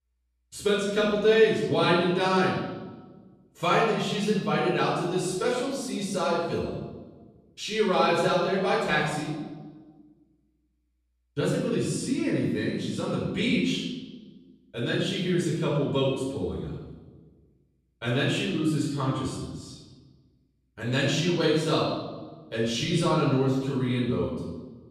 Spends a couple days, wine and dined. Finally, she's invited out to this special seaside villa. She arrives out there by taxi. Doesn't really see anything. She's on the beach. And then she hears a couple boats pulling up. And then she loses consciousness. And then she wakes up and she's on a North Korean boat